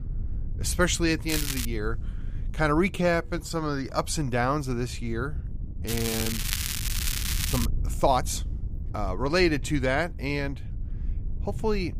especially at the end of the year, kind of recapping some of the ups and downs of this year and some thoughts uh, related to that and hopefully